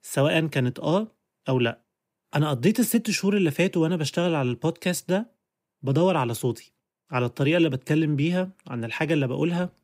سواء كانت آه أو لا أنا قضيت الست شهور اللي فاتوا وأنا بشتغل على البودكاست ده بدور على صوتي على الطريقة اللي بتكلم بيها عن الحاجة اللي بقولها